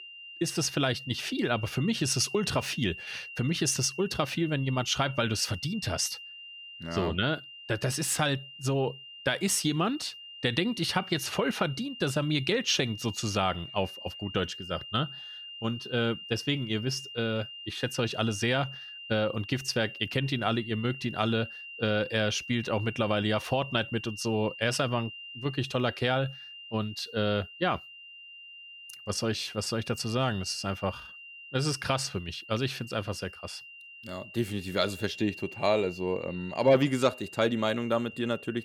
ist es vielleicht nicht viel, aber für mich ist es ultra viel. Für mich ist es ultra viel, wenn jemand schreibt, weil du es verdient hast. Ja. So, ne? Das ist halt so: Da ist jemand, der denkt, ich habe jetzt voll verdient, dass er mir Geld schenkt, sozusagen, auf, auf gut Deutsch gesagt, ne? Und äh, deswegen, ihr wisst, äh, ich schätze euch alle sehr. Äh, und Giftswerk, ihr kennt ihn alle, ihr mögt ihn alle. Äh, er spielt auch mittlerweile ja Fortnite mit und so. Er ist einfach ein wirklich toller Kerl. Und äh, ja, was soll, ich, was soll ich dazu sagen? Es ist einfach, es ist krass für mich. Also ich finde es einfach sehr krass. Ja, definitiv, also verstehe ich total. Also, ähm, aber wie gesagt, ich teile die Meinung da mit dir